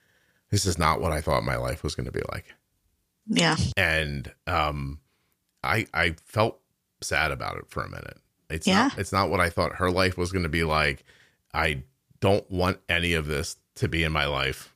This is not what I thought my life was gonna be like. Yeah. And um I I felt sad about it for a minute. It's yeah. not it's not what I thought her life was gonna be like. I don't want any of this to be in my life.